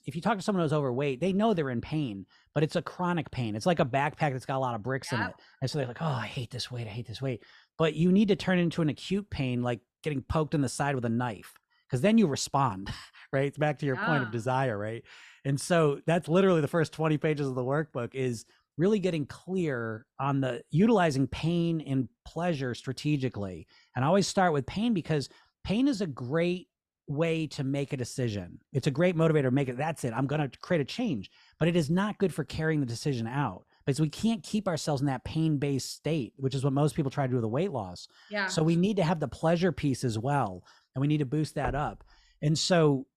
if you talk to someone who's overweight, they know they're in pain, but it's a chronic pain. It's like a backpack that's got a lot of bricks in it. And so they're like, oh, I hate this weight. I hate this weight. But you need to turn it into an acute pain, like getting poked in the side with a knife, because then you respond, right? It's back to your point of desire, right? And so that's literally the first 20 pages of the workbook is really getting clear on the utilizing pain and pleasure strategically. And I always start with pain because pain is a great, way to make a decision. It's a great motivator to make it. That's it. I'm going to create a change. But it is not good for carrying the decision out. Because we can't keep ourselves in that pain-based state, which is what most people try to do with the weight loss. Yeah. So we need to have the pleasure piece as well, and we need to boost that up. And so